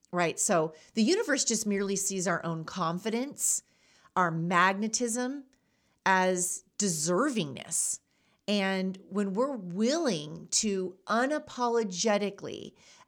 right? So the universe just merely sees our own confidence, our magnetism as deservingness. And when we're willing to unapologetically